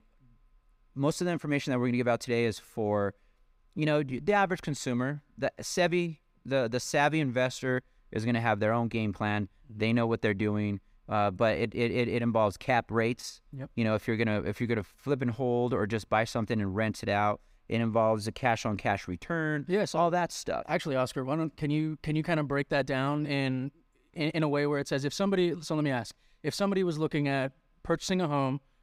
most of the information that we're going to give out today is for you know the average consumer the savvy the the savvy investor is going to have their own game plan mm-hmm. they know what they're doing uh, but it, it, it involves cap rates. Yep. You know, if you're gonna if you're gonna flip and hold, or just buy something and rent it out, it involves a cash on cash return. Yes, yeah, so all that stuff. Actually, Oscar, why do can you can you kind of break that down in, in in a way where it says if somebody so let me ask if somebody was looking at purchasing a home